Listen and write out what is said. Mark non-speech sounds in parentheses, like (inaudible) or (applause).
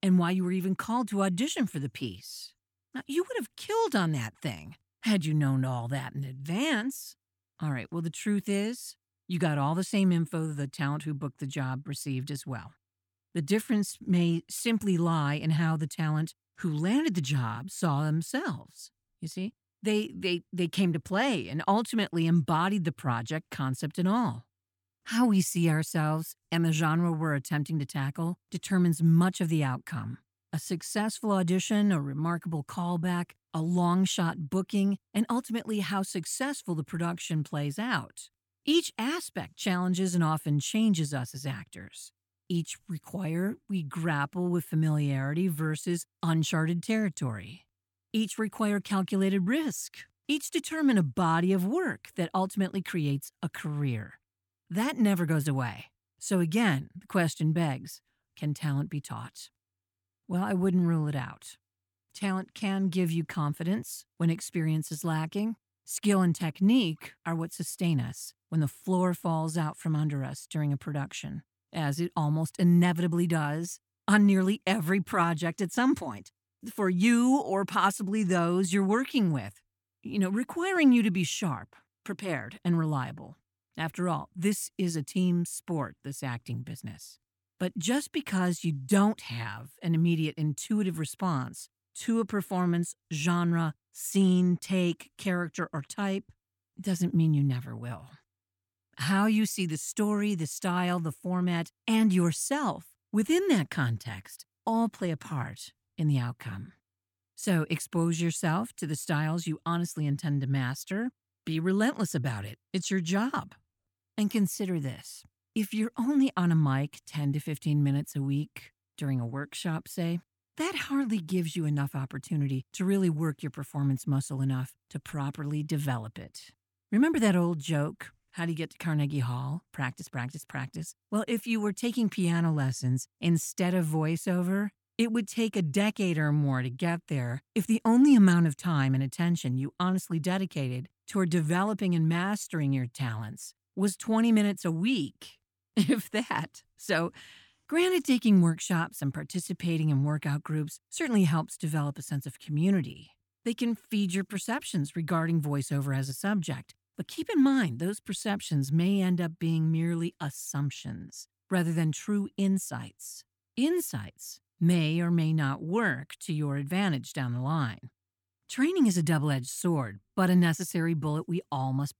and why you were even called to audition for the piece. Now, you would have killed on that thing had you known all that in advance. All right, well the truth is you got all the same info that the talent who booked the job received as well. The difference may simply lie in how the talent who landed the job saw themselves. You see? They they they came to play and ultimately embodied the project concept and all. How we see ourselves and the genre we're attempting to tackle determines much of the outcome. A successful audition, a remarkable callback a long shot booking and ultimately how successful the production plays out each aspect challenges and often changes us as actors each require we grapple with familiarity versus uncharted territory each require calculated risk each determine a body of work that ultimately creates a career that never goes away so again the question begs can talent be taught well i wouldn't rule it out Talent can give you confidence when experience is lacking. Skill and technique are what sustain us when the floor falls out from under us during a production, as it almost inevitably does on nearly every project at some point, for you or possibly those you're working with. You know, requiring you to be sharp, prepared, and reliable. After all, this is a team sport, this acting business. But just because you don't have an immediate intuitive response, to a performance genre, scene take, character or type doesn't mean you never will. How you see the story, the style, the format and yourself within that context all play a part in the outcome. So expose yourself to the styles you honestly intend to master. Be relentless about it. It's your job. And consider this. If you're only on a mic 10 to 15 minutes a week during a workshop, say, that hardly gives you enough opportunity to really work your performance muscle enough to properly develop it. Remember that old joke? How do you get to Carnegie Hall? Practice, practice, practice. Well, if you were taking piano lessons instead of voiceover, it would take a decade or more to get there if the only amount of time and attention you honestly dedicated toward developing and mastering your talents was 20 minutes a week. (laughs) if that, so. Granted, taking workshops and participating in workout groups certainly helps develop a sense of community. They can feed your perceptions regarding voiceover as a subject, but keep in mind those perceptions may end up being merely assumptions rather than true insights. Insights may or may not work to your advantage down the line. Training is a double edged sword, but a necessary bullet we all must